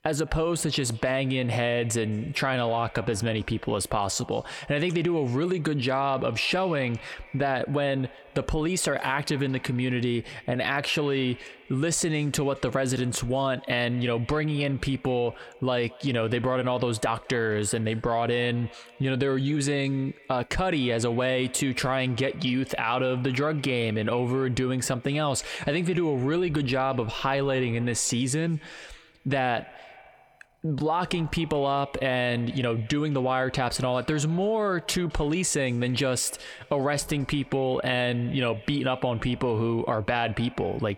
as opposed to just banging heads and trying to lock up as many people as possible. And I think they do a really good job of showing that when the police are active in the community and actually listening to what the residents want, and you know, bringing in people like you know, they brought in all those doctors, and they brought in you know, they were using uh, Cuddy as a way to try and get youth out of the drug game and over doing something else. I think they do a really good job of highlighting in this season that locking people up and you know doing the wiretaps and all that. There's more to policing than just arresting people and you know beating up on people who are bad people.